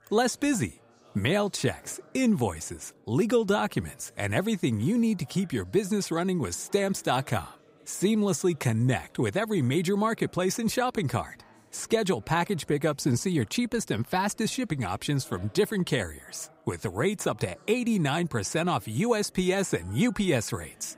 less busy. Mail checks, invoices, legal documents, and everything you need to keep your business running with Stamps.com. Seamlessly connect with every major marketplace and shopping cart. Schedule package pickups and see your cheapest and fastest shipping options from different carriers, with rates up to 89% off USPS and UPS rates,